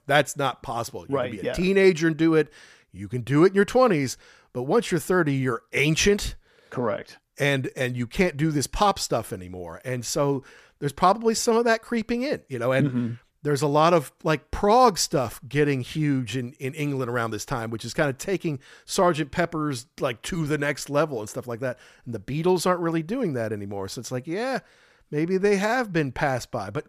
that's not possible. You right, can be a yeah. teenager and do it, you can do it in your twenties, but once you're thirty, you're ancient correct and and you can't do this pop stuff anymore and so there's probably some of that creeping in you know and mm-hmm. there's a lot of like prog stuff getting huge in in England around this time which is kind of taking sergeant pepper's like to the next level and stuff like that and the beatles aren't really doing that anymore so it's like yeah maybe they have been passed by but